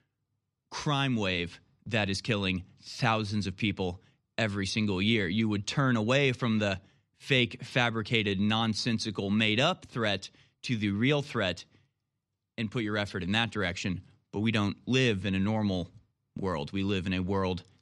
crime wave that is killing thousands of people every single year. You would turn away from the fake, fabricated, nonsensical, made-up threat to the real threat and put your effort in that direction. But we don't live in a normal world. We live in a world